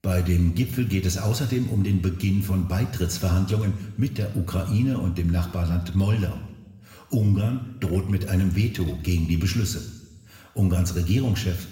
Bei dem Gipfel geht es außerdem um den Beginn von Beitrittsverhandlungen mit der Ukraine und dem Nachbarland Moldau. Ungarn droht mit einem Veto gegen die Beschlüsse. Ungarns Regierungschef